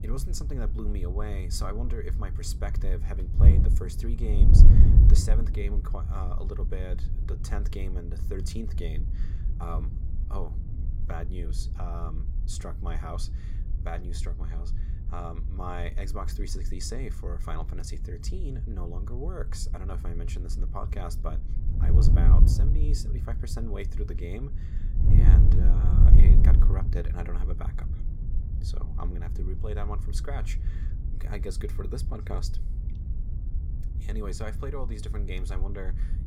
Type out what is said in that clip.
It wasn't something that blew me away. So I wonder if my perspective, having played the first three games, the seventh game, uh, a little bit, the tenth game, and the thirteenth game, um, oh, bad news, um, struck my house. Bad news struck my house. Um, my Xbox 360 save for Final Fantasy 13 no longer works. I don't know if I mentioned this in the podcast, but I was about 70, 75% way through the game and uh, it got corrupted and I don't have a backup. So I'm going to have to replay that one from scratch. I guess good for this podcast. Anyway, so I've played all these different games. I wonder